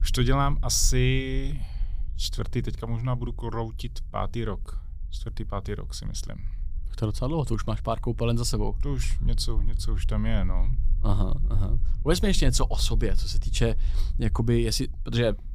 Už to dělám asi Čtvrtý, teďka možná budu koroutit pátý rok. Čtvrtý, pátý rok si myslím. K to je docela dlouho, to už máš pár koupelen za sebou. To už něco, něco už tam je, no. Aha, aha. Pověz mi ještě něco o sobě, co se týče, by, jestli, protože